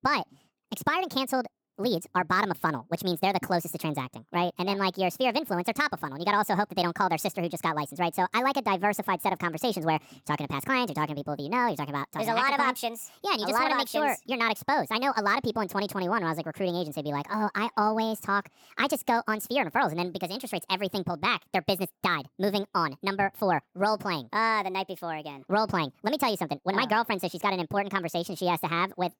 But expired and canceled. Leads are bottom of funnel, which means they're the closest to transacting, right? Yeah. And then, yeah. like, your sphere of influence are top of funnel. And you got to also hope that they don't call their sister who just got licensed, right? So, I like a diversified set of conversations where you're talking to past clients, you're talking to people that you know, you're talking about talking there's a lot clients. of options. Yeah. And you a just want to make options. sure you're not exposed. I know a lot of people in 2021, when I was like recruiting agents, they'd be like, Oh, I always talk i just go on sphere and referrals and then because interest rates everything pulled back their business died moving on number four role playing ah uh, the night before again role playing let me tell you something when oh. my girlfriend says she's got an important conversation she has to have with